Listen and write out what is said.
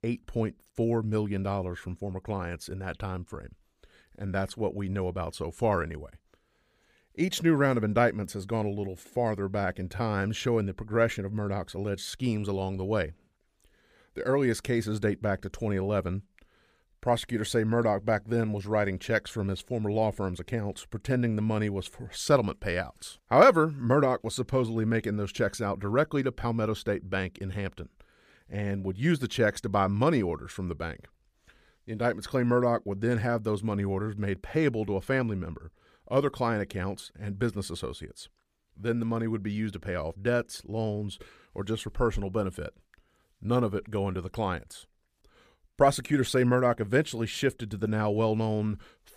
million from former clients in that time frame. And that's what we know about so far, anyway. Each new round of indictments has gone a little farther back in time, showing the progression of Murdoch's alleged schemes along the way. The earliest cases date back to 2011. Prosecutors say Murdoch back then was writing checks from his former law firm's accounts, pretending the money was for settlement payouts. However, Murdoch was supposedly making those checks out directly to Palmetto State Bank in Hampton and would use the checks to buy money orders from the bank. The indictments claim Murdoch would then have those money orders made payable to a family member, other client accounts, and business associates. Then the money would be used to pay off debts, loans, or just for personal benefit, none of it going to the clients. Prosecutors say Murdoch eventually shifted to the now well known